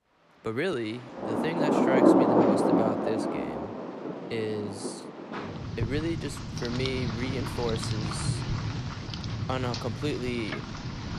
but really, the thing that strikes me the most about this game is it really just, for me, reinforces on a completely